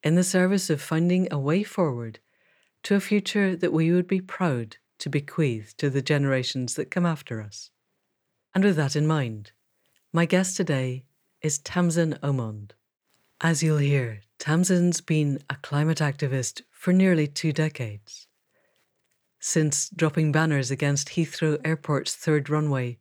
in the service of finding a way forward. To a future that we would be proud to bequeath to the generations that come after us. And with that in mind, my guest today is Tamsin Omond. As you'll hear, Tamsin's been a climate activist for nearly two decades. Since dropping banners against Heathrow Airport's third runway